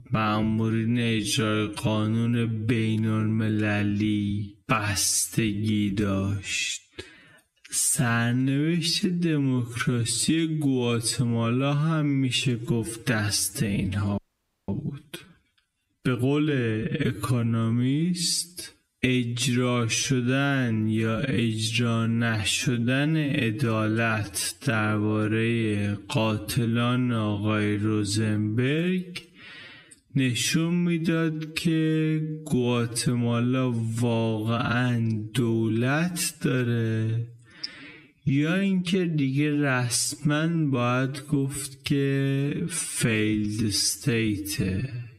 معمورین اجرای قانون بین المللی بستگی داشت سرنوشت دموکراسی گواتمالا هم میشه گفت دست اینها بود به قول اکانومیست اجرا شدن یا اجرا نشدن عدالت درباره قاتلان آقای روزنبرگ نشون میداد که گواتمالا واقعا دولت داره یا اینکه دیگه رسما باید گفت که فیلد استیت